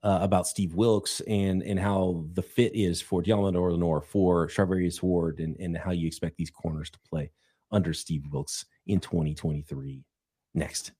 uh, about Steve Wilkes and and how the fit is for D'Alemont or for Charverius Ward and, and how you expect these corners to play under Steve Wilkes in